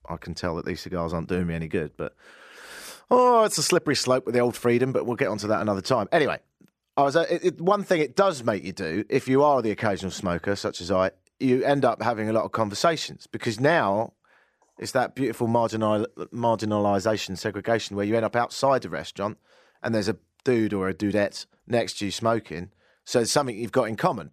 I can tell that these cigars aren't doing me any good. But oh, it's a slippery slope with the old freedom. But we'll get onto that another time. Anyway, I was uh, it, it, one thing it does make you do if you are the occasional smoker, such as I, you end up having a lot of conversations because now. It's that beautiful marginal marginalisation segregation where you end up outside the restaurant and there's a dude or a dudette next to you smoking. So it's something you've got in common.